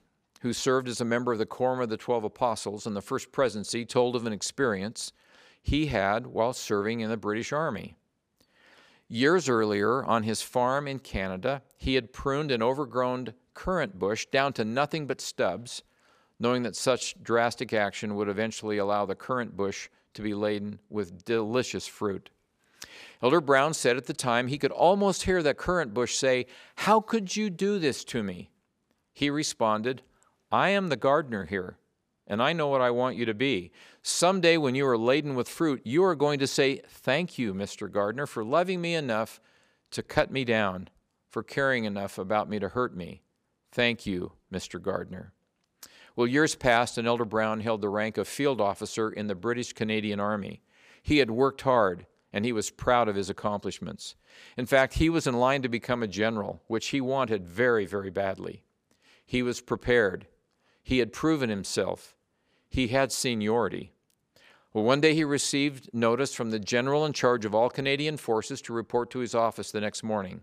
who served as a member of the Quorum of the Twelve Apostles in the First Presidency, told of an experience he had while serving in the British Army. Years earlier, on his farm in Canada, he had pruned an overgrown currant bush down to nothing but stubs, knowing that such drastic action would eventually allow the currant bush to be laden with delicious fruit. Elder Brown said at the time he could almost hear the currant bush say, how could you do this to me? He responded, I am the gardener here, and I know what I want you to be. Someday when you are laden with fruit, you are going to say, thank you, Mr. Gardener, for loving me enough to cut me down, for caring enough about me to hurt me. Thank you, Mr. Gardner. Well, years passed and Elder Brown held the rank of field officer in the British Canadian Army. He had worked hard and he was proud of his accomplishments. In fact, he was in line to become a general, which he wanted very, very badly. He was prepared. He had proven himself. He had seniority. Well, one day he received notice from the general in charge of all Canadian forces to report to his office the next morning.